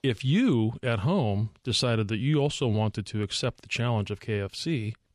if you at home decided that you also wanted to accept the challenge of KFC